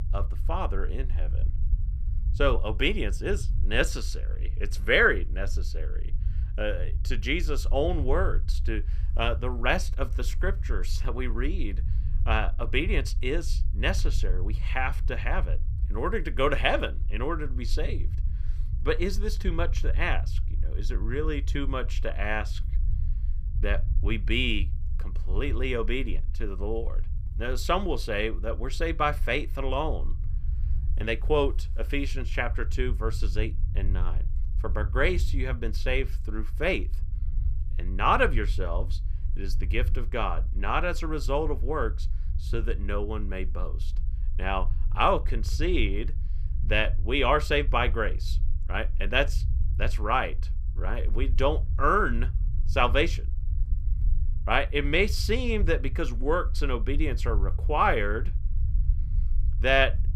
of the father in heaven so obedience is necessary it's very necessary uh, to jesus own words to uh, the rest of the scriptures that we read uh, obedience is necessary we have to have it in order to go to heaven in order to be saved but is this too much to ask you know is it really too much to ask that we be completely obedient to the Lord now some will say that we're saved by faith alone and they quote ephesians chapter 2 verses 8 and 9 for by grace you have been saved through faith and not of yourselves it is the gift of god not as a result of works so that no one may boast now i'll concede that we are saved by grace right and that's that's right right we don't earn salvation right it may seem that because works and obedience are required that